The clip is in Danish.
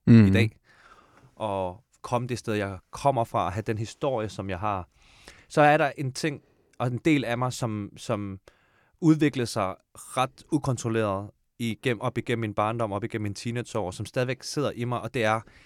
mm. er i dag, og komme det sted, jeg kommer fra, og have den historie, som jeg har, så er der en ting og en del af mig, som, som udviklede sig ret ukontrolleret i, gen, op igennem min barndom, op igennem min teenageår, som stadigvæk sidder i mig, og det er,